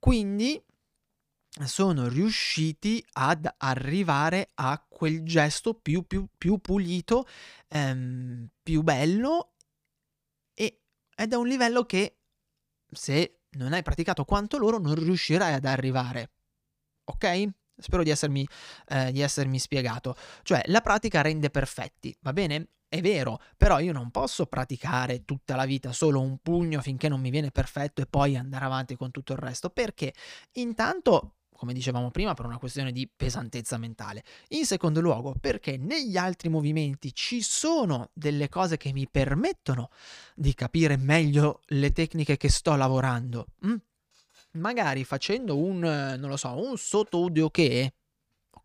quindi. Sono riusciti ad arrivare a quel gesto più più pulito, ehm, più bello e è da un livello che se non hai praticato quanto loro non riuscirai ad arrivare. Ok? Spero di di essermi spiegato. Cioè, la pratica rende perfetti, va bene? È vero, però io non posso praticare tutta la vita solo un pugno finché non mi viene perfetto, e poi andare avanti con tutto il resto. Perché intanto come dicevamo prima, per una questione di pesantezza mentale. In secondo luogo, perché negli altri movimenti ci sono delle cose che mi permettono di capire meglio le tecniche che sto lavorando. Mm. Magari facendo un, non lo so, un sottodio che è,